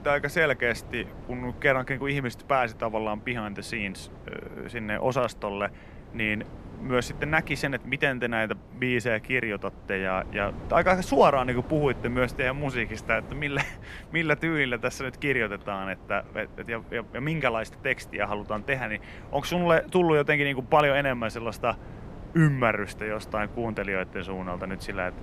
aika selkeästi, kun kerrankin niin kun ihmiset pääsi tavallaan behind the scenes sinne osastolle, niin myös sitten näki sen, että miten te näitä biisejä kirjoitatte ja, ja aika, aika suoraan niin kuin puhuitte myös teidän musiikista, että millä tyylillä tässä nyt kirjoitetaan että, että, ja, ja, ja minkälaista tekstiä halutaan tehdä, niin onko sinulle tullut jotenkin niin kuin paljon enemmän sellaista ymmärrystä jostain kuuntelijoiden suunnalta nyt sillä, että,